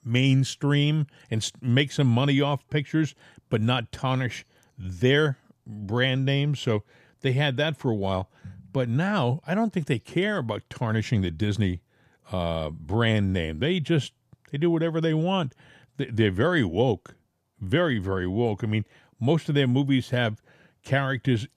mainstream and make some money off pictures, but not tarnish their brand name. So they had that for a while. But now I don't think they care about tarnishing the Disney uh, brand name. They just, they do whatever they want. They're very woke. Very, very woke. I mean, most of their movies have characters